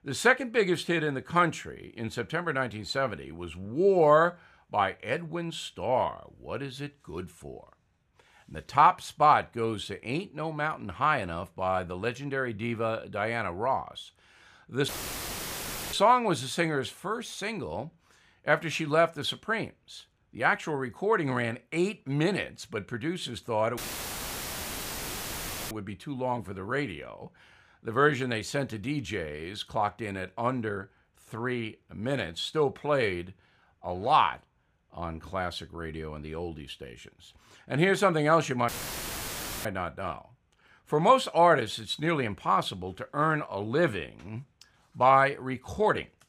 The second biggest hit in the country in September 1970 was War by Edwin Starr. What is it good for? And the top spot goes to Ain't No Mountain High Enough by the legendary diva Diana Ross. The song was the singer's first single after she left the Supremes. The actual recording ran eight minutes, but producers thought it would be too long for the radio. The version they sent to DJs clocked in at under. Three minutes still played a lot on classic radio and the oldie stations. And here's something else you might not know. For most artists, it's nearly impossible to earn a living by recording.